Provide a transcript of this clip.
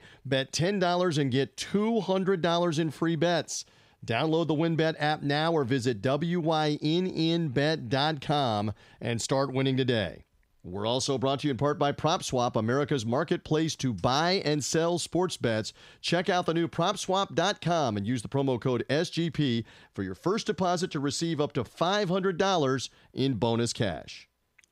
bet $10 and get $200 in free bets. Download the WinBet app now or visit wynnbet.com and start winning today. We're also brought to you in part by PropSwap, America's marketplace to buy and sell sports bets. Check out the new PropSwap.com and use the promo code SGP for your first deposit to receive up to $500 in bonus cash.